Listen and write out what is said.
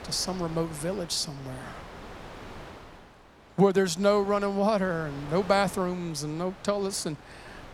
to some remote village somewhere where there's no running water and no bathrooms and no toilets and